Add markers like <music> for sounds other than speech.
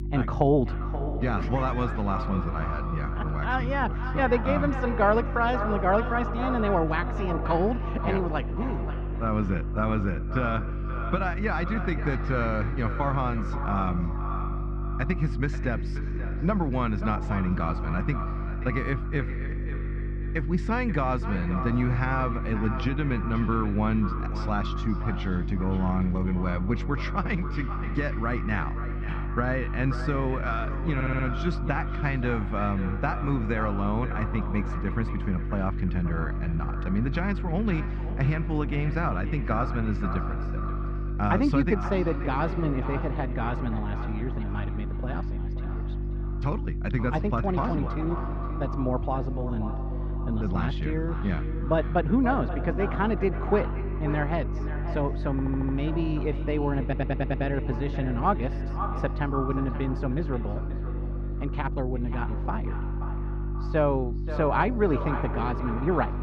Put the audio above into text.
and I, cold yeah well that was <laughs> the last ones that i had yeah were waxy uh, yeah, and yeah so. yeah they gave um, him some garlic fries from the garlic fry stand and they were waxy and cold and yeah, he was like ooh that was it that was it uh, but I, yeah i do think that uh, you know farhan's um, i think his missteps number one is not signing gosman i think like if if, if if we sign Gosman, then you have a legitimate number one slash two pitcher to go along Logan Webb, which we're trying to get right now. Right. And so, uh, you know, just that kind of um, that move there alone, I think, makes a difference between a playoff contender and not. I mean, the Giants were only a handful of games out. I think Gosman is the difference there. Uh, I think so you I think- could say that Gosman, if they had had Gosman in the last two years, they might have made the playoffs the last two years. Totally, I think that's. I think the plus 2022, possible. that's more plausible than than, this than last year. year. Yeah. but but who knows? Because they kind of did quit in their heads. So so maybe if they were in a better position in August, September wouldn't have been so miserable, and Kapler wouldn't have gotten fired. So so I really think the Gosman. You're right.